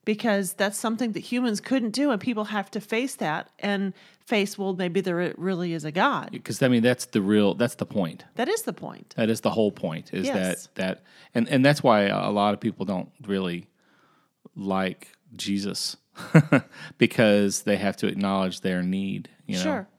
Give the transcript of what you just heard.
because that's something that humans couldn't do, and people have to face that and face. Well, maybe there really is a God. Because I mean, that's the real. That's the point. That is the point. That is the whole point. Is yes. that that? And and that's why a lot of people don't really like Jesus because they have to acknowledge their need. You sure,